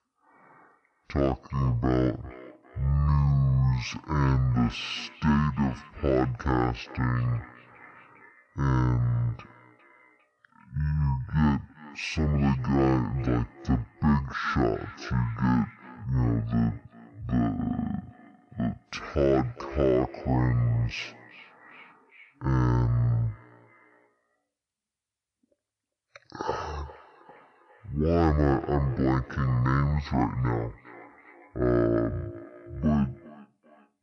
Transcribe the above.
talking about news and the state of podcasting, and you get some of the guys like the big shots. You get you know the the the Todd Cochran's and why am I I'm blanking names right now? Uh, but